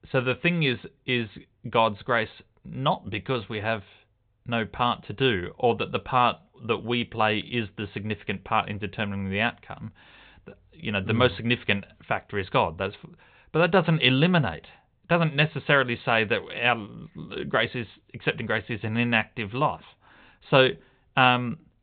so the thing is is god's grace not because we have no part to do or that the part that we play is the significant part in determining the outcome you know the mm. most significant factor is god that's but that doesn't eliminate doesn't necessarily say that our grace is accepting grace is an inactive life so um,